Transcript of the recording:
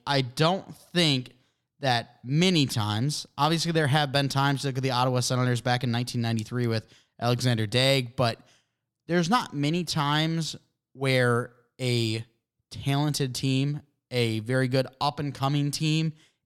I don't think that many times, obviously, there have been times, look at the Ottawa Senators back in 1993 with Alexander Dagg, but there's not many times where a talented team, a very good up and coming team,